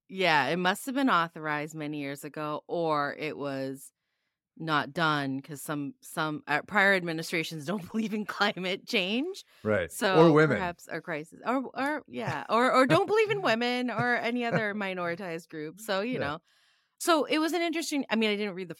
yeah it must have been authorized many years ago or it was not done because some some prior administrations don't believe in climate change right so or women. perhaps Or crisis or, or yeah or, or don't believe in women or any other minoritized group so you yeah. know so, it was an interesting I mean, I didn't read the